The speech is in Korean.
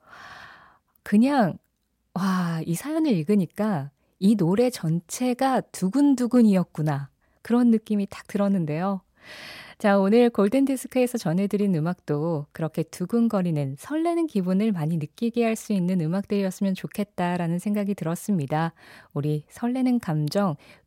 그냥 와, 이 사연을 읽으니까 이 노래 전체가 두근두근이었구나. 그런 느낌이 딱 들었는데요. 자, 오늘 골든디스크에서 전해드린 음악도 그렇게 두근거리는 설레는 기분을 많이 느끼게 할수 있는 음악들이었으면 좋겠다라는 생각이 들었습니다. 우리 설레는 감정,